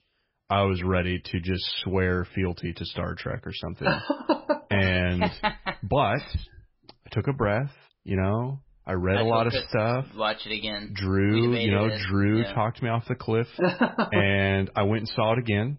I was ready to just swear fealty to Star Trek or something. and, but I took a breath, you know, I read a I lot of Chris stuff. Watch it again. Drew, you know, it. Drew yeah. talked me off the cliff and I went and saw it again.